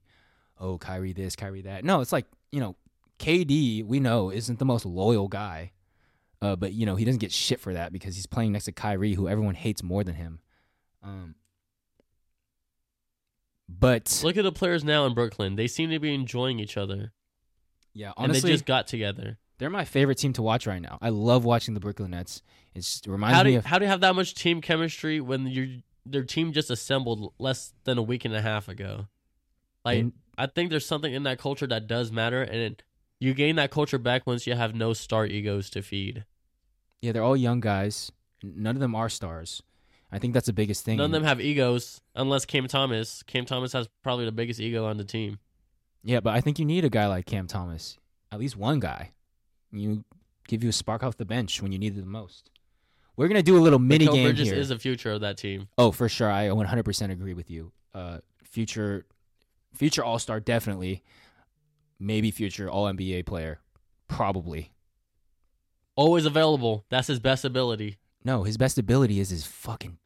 oh Kyrie this, Kyrie that. No, it's like, you know, KD, we know isn't the most loyal guy. Uh, but you know he doesn't get shit for that because he's playing next to Kyrie who everyone hates more than him um, but look at the players now in Brooklyn they seem to be enjoying each other yeah honestly and they just got together they're my favorite team to watch right now i love watching the brooklyn nets It's just reminds how do you, me of... how do you have that much team chemistry when your their team just assembled less than a week and a half ago like and... i think there's something in that culture that does matter and it you gain that culture back once you have no star egos to feed. Yeah, they're all young guys. None of them are stars. I think that's the biggest thing. None of them have egos, unless Cam Thomas. Cam Thomas has probably the biggest ego on the team. Yeah, but I think you need a guy like Cam Thomas, at least one guy. You give you a spark off the bench when you need it the most. We're going to do a little the mini Cole game Bridges here. The is a future of that team. Oh, for sure. I 100% agree with you. Future, Uh Future, future all star, definitely. Maybe future All NBA player, probably. Always available. That's his best ability. No, his best ability is his fucking